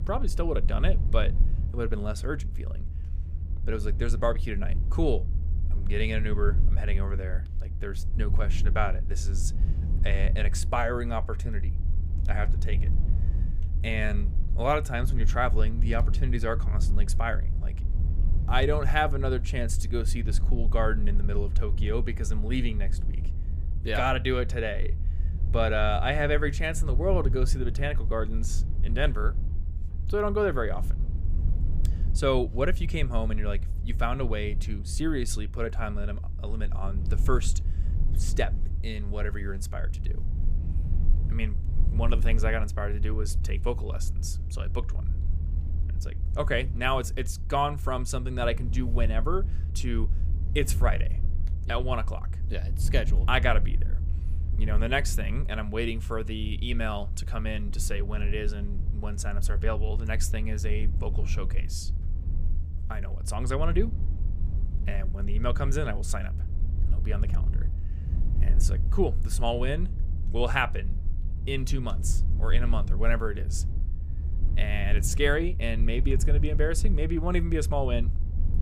probably still would have done it, but it would have been less urgent feeling. But it was like, "There's a barbecue tonight. Cool. I'm getting in an Uber. I'm heading over there. Like, there's no question about it. This is a, an expiring opportunity." I have to take it, and a lot of times when you're traveling, the opportunities are constantly expiring. Like, I don't have another chance to go see this cool garden in the middle of Tokyo because I'm leaving next week. Yeah. Got to do it today. But uh, I have every chance in the world to go see the botanical gardens in Denver, so I don't go there very often. So, what if you came home and you're like, you found a way to seriously put a timeline, a limit on the first step in whatever you're inspired to do? I mean, one of the things I got inspired to do was take vocal lessons. So I booked one and it's like, okay, now it's, it's gone from something that I can do whenever to it's Friday yeah. at one o'clock. Yeah, it's scheduled. I gotta be there. You know, and the next thing, and I'm waiting for the email to come in to say when it is and when signups are available, the next thing is a vocal showcase. I know what songs I wanna do. And when the email comes in, I will sign up and I'll be on the calendar. And it's like, cool, the small win will happen. In two months or in a month or whatever it is. And it's scary, and maybe it's going to be embarrassing. Maybe it won't even be a small win.